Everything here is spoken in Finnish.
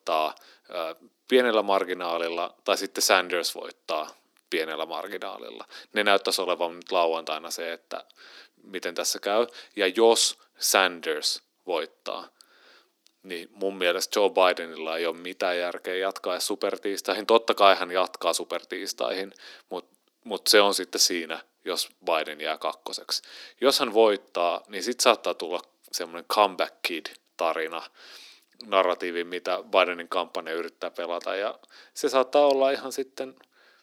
äh, pienellä marginaalilla tai sitten Sanders voittaa pienellä marginaalilla. Ne näyttäisi olevan nyt lauantaina se, että miten tässä käy. Ja jos Sanders voittaa niin mun mielestä Joe Bidenilla ei ole mitään järkeä jatkaa supertiistaihin. Totta kai hän jatkaa supertiistaihin, mutta mut se on sitten siinä, jos Biden jää kakkoseksi. Jos hän voittaa, niin sitten saattaa tulla semmoinen comeback kid-tarina narratiivi, mitä Bidenin kampanja yrittää pelata, ja se saattaa olla ihan sitten,